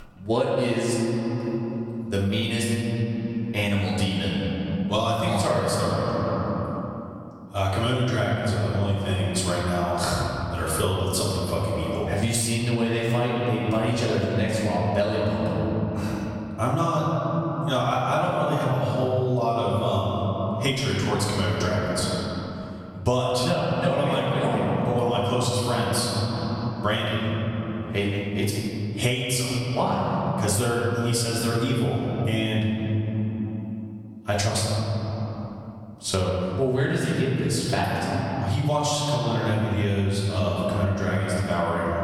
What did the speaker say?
What is the meanest animal demon. Well, I think on it's already her. started. Uh, Komodo dragons are the only things right now that are filled with something fucking evil. Have you seen the way they fight? They bite each other's necks while belly bumping. I'm not. You know, I, I don't really have a whole lot of um hatred towards Komodo dragons. But no, no, one we, of my, don't, we don't hate them. But one of my closest friends, Brandon, hate, hates em? hates him. Hates him. Why? 'Cause they're he says they're evil and I trust him. So Well, where does he get this fact? Well, he watched a couple internet videos of Komodo Dragons devouring